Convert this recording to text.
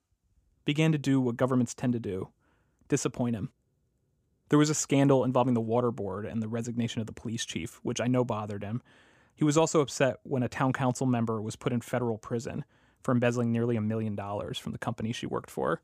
began to do what governments tend to do: disappoint him. There was a scandal involving the water board and the resignation of the police chief, which I know bothered him. He was also upset when a town council member was put in federal prison. For embezzling nearly a million dollars from the company she worked for.